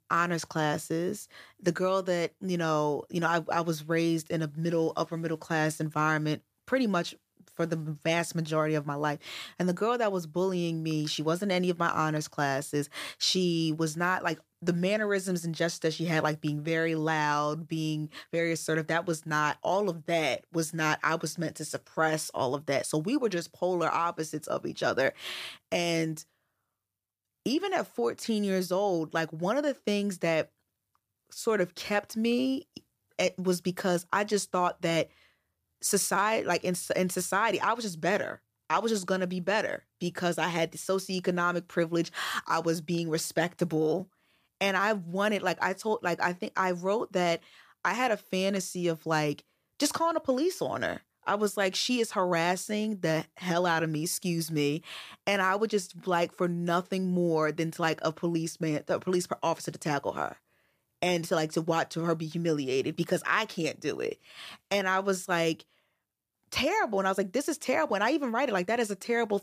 honors classes. the girl that you know you know i I was raised in a middle upper middle class environment pretty much for the vast majority of my life. And the girl that was bullying me, she wasn't in any of my honors classes. She was not like the mannerisms and gestures she had, like being very loud, being very assertive. That was not, all of that was not, I was meant to suppress all of that. So we were just polar opposites of each other. And even at 14 years old, like one of the things that sort of kept me it was because I just thought that society like in in society I was just better I was just gonna be better because I had the socioeconomic privilege I was being respectable and I wanted like I told like I think I wrote that I had a fantasy of like just calling a police on her I was like she is harassing the hell out of me excuse me and I would just like for nothing more than to like a policeman the police officer to tackle her and to like to watch her be humiliated because I can't do it and I was like terrible and i was like this is terrible and i even write it like that is a terrible